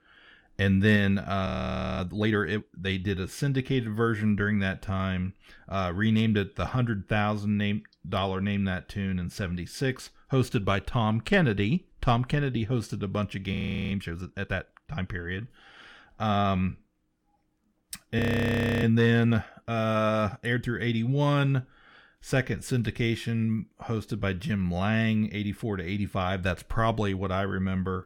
and then uh, later it they did a syndicated version during that time uh, renamed it the hundred thousand name dollar name that tune in 76 hosted by tom kennedy tom kennedy hosted a bunch of game shows at that time period um, and then uh, aired through 81 second syndication hosted by jim lang 84 to 85 that's probably what i remember